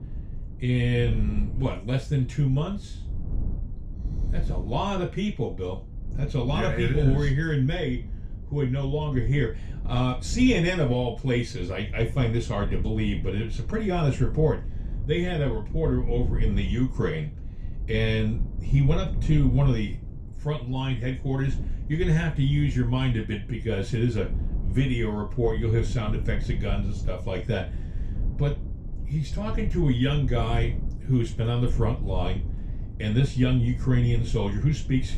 in what, less than two months? That's a lot of people, Bill. That's a lot yeah, of people who is. were here in May who are no longer here. Uh, CNN, of all places, I, I find this hard to believe, but it's a pretty honest report. They had a reporter over in the Ukraine, and he went up to one of the Frontline headquarters, you're going to have to use your mind a bit because it is a video report. You'll hear sound effects of guns and stuff like that. But he's talking to a young guy who's been on the front line, and this young Ukrainian soldier who speaks